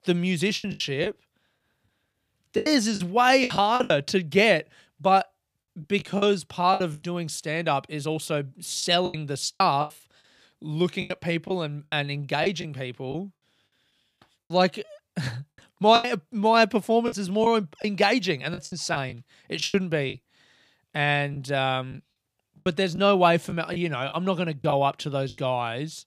the musicianship, theirs is way harder to get. But because part of doing stand up is also selling the stuff, looking at people and, and engaging people. Like my my performance is more in- engaging, and that's insane. It shouldn't be, and um, but there's no way for me. You know, I'm not gonna go up to those guys